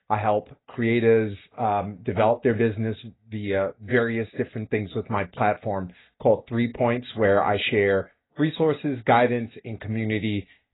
I help creatives um, develop their business via various different things with my platform called Three Points, where I share resources, guidance, and community